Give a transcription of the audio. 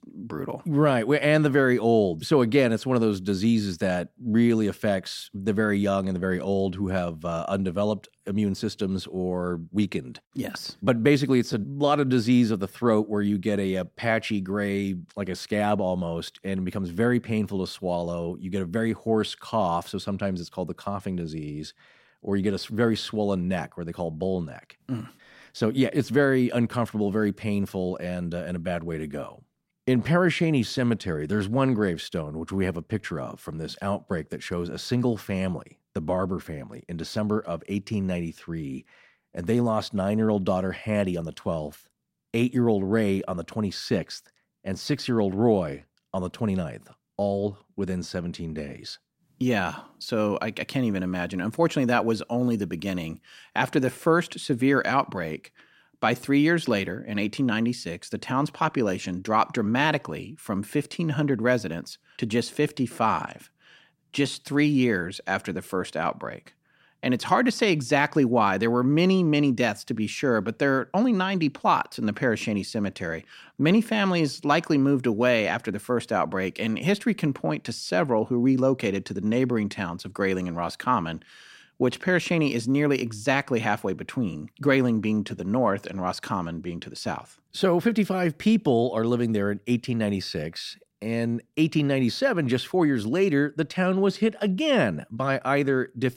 brutal. Right. And the very old. So, again, it's one of those diseases that really affects the very young and the very old who have uh, undeveloped immune systems or weakened. Yes. But basically, it's a lot of disease of the throat where you get a, a patchy gray, like a scab almost, and it becomes very painful to swallow. You get a very hoarse cough. So, sometimes it's called the cough coughing disease or you get a very swollen neck what they call bull neck mm. so yeah it's very uncomfortable very painful and, uh, and a bad way to go in peroshani cemetery there's one gravestone which we have a picture of from this outbreak that shows a single family the barber family in december of 1893 and they lost nine-year-old daughter hattie on the 12th eight-year-old ray on the 26th and six-year-old roy on the 29th all within 17 days yeah, so I, I can't even imagine. Unfortunately, that was only the beginning. After the first severe outbreak, by three years later, in 1896, the town's population dropped dramatically from 1,500 residents to just 55, just three years after the first outbreak. And it's hard to say exactly why. There were many, many deaths to be sure, but there are only 90 plots in the Parashaney Cemetery. Many families likely moved away after the first outbreak, and history can point to several who relocated to the neighboring towns of Grayling and Roscommon, which Parashaney is nearly exactly halfway between, Grayling being to the north and Roscommon being to the south. So, 55 people are living there in 1896. In 1897, just four years later, the town was hit again by either